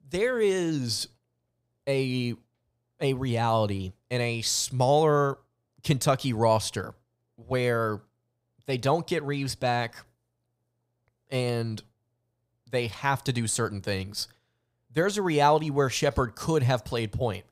There is a a reality in a smaller Kentucky roster where they don't get Reeves back, and they have to do certain things. There's a reality where Shepard could have played point,